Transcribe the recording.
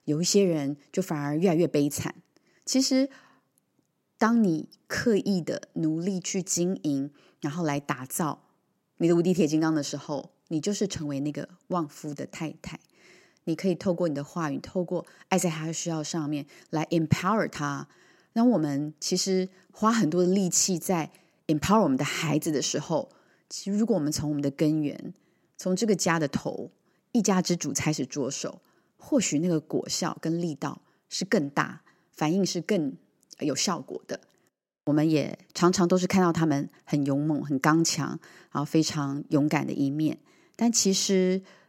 有一些人就反而越来越悲惨。其实，当你刻意的努力去经营，然后来打造你的无敌铁金刚的时候，你就是成为那个旺夫的太太。你可以透过你的话语，透过爱在他的需要上面来 empower 他。那我们其实花很多的力气在。power 我们的孩子的时候，其实如果我们从我们的根源，从这个家的头，一家之主开始着手，或许那个果效跟力道是更大，反应是更有效果的。我们也常常都是看到他们很勇猛、很刚强，然后非常勇敢的一面。但其实